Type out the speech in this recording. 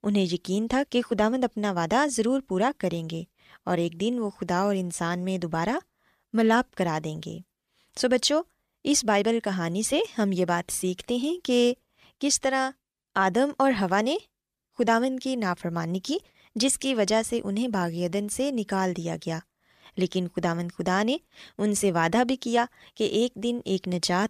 انہیں یقین تھا کہ خدا مند اپنا وعدہ ضرور پورا کریں گے اور ایک دن وہ خدا اور انسان میں دوبارہ ملاپ کرا دیں گے سو so بچوں اس بائبل کہانی سے ہم یہ بات سیکھتے ہیں کہ کس طرح آدم اور ہوا نے خداوند کی نافرمانی کی جس کی وجہ سے انہیں بھاغیہ سے نکال دیا گیا لیکن خدامند خدا نے ان سے وعدہ بھی کیا کہ ایک دن ایک